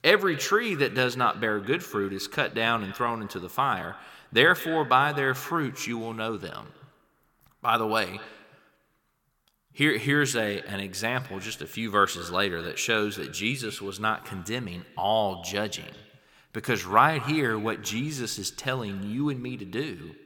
Every tree that does not bear good fruit is cut down and thrown into the fire. Therefore, by their fruits you will know them. By the way, here, here's a, an example just a few verses later that shows that Jesus was not condemning all judging. Because right here, what Jesus is telling you and me to do